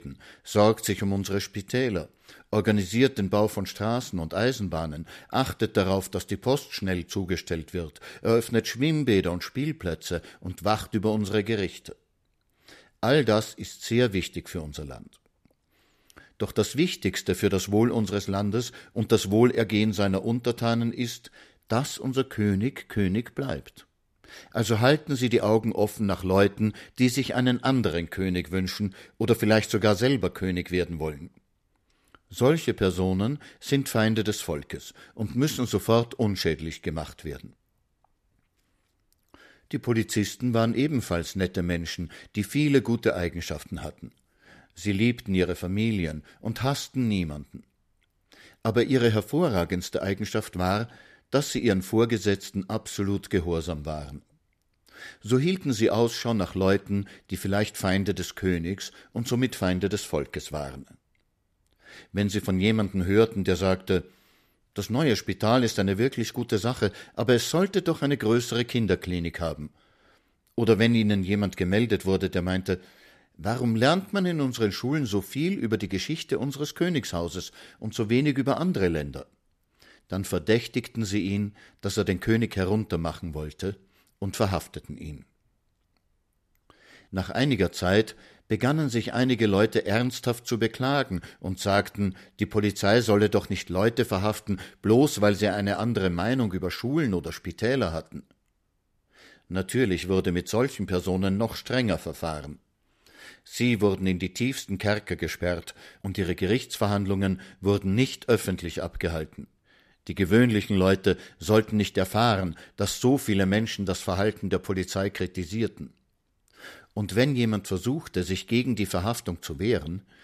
sorgt sich um unsere Spitäler, organisiert den Bau von Straßen und Eisenbahnen, achtet darauf, dass die Post schnell zugestellt wird, eröffnet Schwimmbäder und Spielplätze und wacht über unsere Gerichte. All das ist sehr wichtig für unser Land. Doch das Wichtigste für das Wohl unseres Landes und das Wohlergehen seiner Untertanen ist, dass unser König König bleibt. Also halten Sie die Augen offen nach Leuten, die sich einen anderen König wünschen oder vielleicht sogar selber König werden wollen. Solche Personen sind Feinde des Volkes und müssen sofort unschädlich gemacht werden. Die Polizisten waren ebenfalls nette Menschen, die viele gute Eigenschaften hatten. Sie liebten ihre Familien und hassten niemanden. Aber ihre hervorragendste Eigenschaft war, dass sie ihren vorgesetzten absolut gehorsam waren so hielten sie Ausschau nach leuten die vielleicht feinde des königs und somit feinde des volkes waren wenn sie von jemandem hörten der sagte das neue spital ist eine wirklich gute sache aber es sollte doch eine größere kinderklinik haben oder wenn ihnen jemand gemeldet wurde der meinte warum lernt man in unseren schulen so viel über die geschichte unseres königshauses und so wenig über andere länder dann verdächtigten sie ihn, dass er den König heruntermachen wollte, und verhafteten ihn. Nach einiger Zeit begannen sich einige Leute ernsthaft zu beklagen und sagten, die Polizei solle doch nicht Leute verhaften, bloß weil sie eine andere Meinung über Schulen oder Spitäler hatten. Natürlich wurde mit solchen Personen noch strenger verfahren. Sie wurden in die tiefsten Kerker gesperrt, und ihre Gerichtsverhandlungen wurden nicht öffentlich abgehalten. Die gewöhnlichen Leute sollten nicht erfahren, dass so viele Menschen das Verhalten der Polizei kritisierten. Und wenn jemand versuchte, sich gegen die Verhaftung zu wehren,